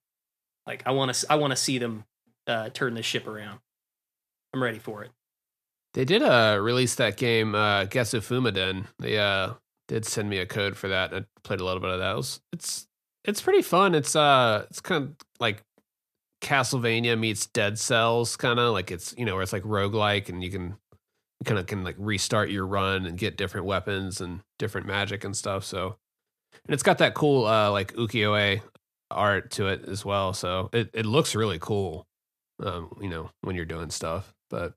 Like I want to I want to see them uh, turn the ship around. I'm ready for it. They did uh release that game uh then They uh did send me a code for that. I played a little bit of that. It was, it's it's pretty fun it's uh it's kind of like castlevania meets dead cells kind of like it's you know where it's like roguelike and you can kind of can like restart your run and get different weapons and different magic and stuff so and it's got that cool uh like ukiyo art to it as well so it, it looks really cool um you know when you're doing stuff but